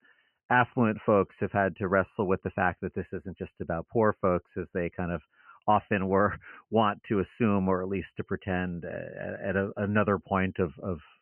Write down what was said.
affluent folks have had to wrestle with the fact that this isn't just about poor folks as they kind of often were want to assume or at least to pretend at, at a, another point of of